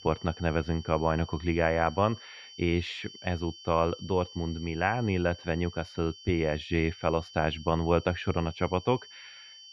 nevezünk a Bajnokok Ligájában, és ezúttal Dortmund Milán, illetve Newcastle PSG felosztásban voltak soron a csapatok